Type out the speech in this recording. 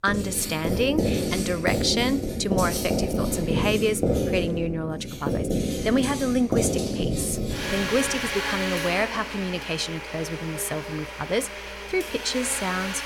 understanding and direction to more effective thoughts and behaviors, creating new neurological pathways. Then we have the linguistic piece linguistic is becoming aware of how communication occurs within the self and with others through pictures, sounds,